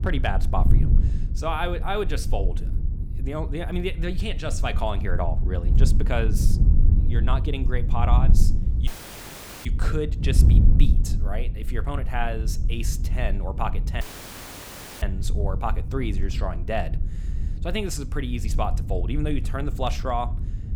Pretty bad spot for you. So I would I would just fold. The only I mean the, the, you can't justify calling here at all, really. Just because you're not getting great pot odds, you could just be beat, right? If your opponent has Ace Ten or pocket Tens or pocket Threes, you're just drawing dead. So I think this is a pretty easy spot to fold. Even though you turn the flush draw,